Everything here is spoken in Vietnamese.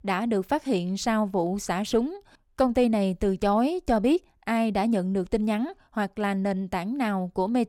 đã được phát hiện sau vụ xả súng. Công ty này từ chối cho biết ai đã nhận được tin nhắn hoặc là nền tảng nào của